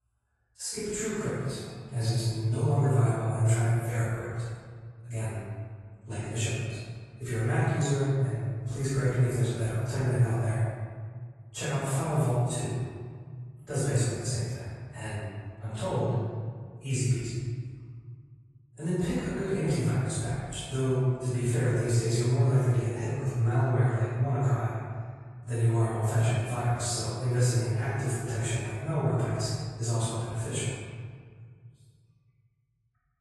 skip TrueCrypt as it's no longer viable and try Veracrypt. Again, link in the show notes. If you're a Mac user and Please correct me if there's a better alternative out there. Check out File Vault 2. It does basically the same thing. And I'm told, easy peasy. And then pick a good antivirus package. Though, to be fair, these days you're more likely to get hit with malware like WannaCry than you are an old fashioned virus. So investing in active protection like Malware Bytes is also beneficial.